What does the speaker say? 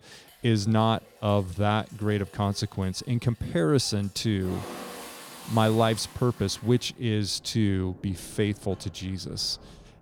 is not of that great of consequence in comparison to my life's purpose which is to be faithful to jesus